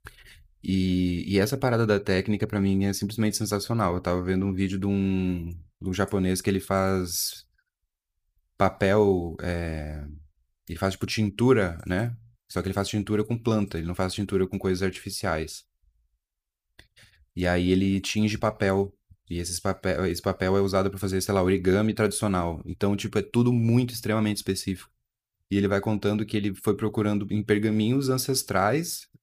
E, e essa parada da técnica para mim é simplesmente sensacional. Eu tava vendo um vídeo de um um japonês que ele faz papel é... ele faz tipo, tintura né só que ele faz tintura com planta ele não faz tintura com coisas artificiais e aí ele tinge papel e esses papel esse papel é usado para fazer sei lá origami tradicional então tipo é tudo muito extremamente específico e ele vai contando que ele foi procurando em pergaminhos ancestrais